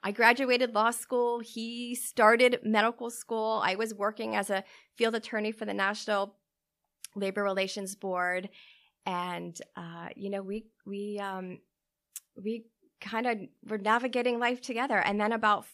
i graduated law school he started medical school i was working as a field attorney for the national labor relations board and uh, you know we we um, we kind of were navigating life together and then about